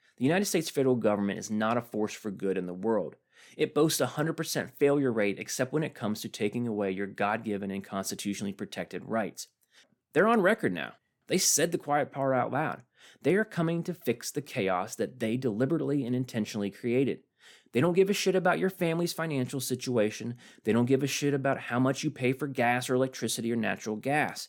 The United States federal government is not a force for good in the world. It boasts a 100% failure rate except when it comes to taking away your God-given and constitutionally protected rights. They're on record now. They said the quiet power out loud. They are coming to fix the chaos that they deliberately and intentionally created. They don't give a shit about your family's financial situation. They don't give a shit about how much you pay for gas or electricity or natural gas.